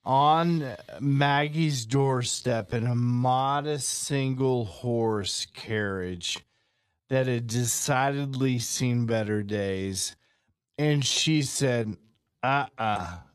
on Maggie's doorstep in a modest single horse carriage that had decidedly seen better days. And she said, uh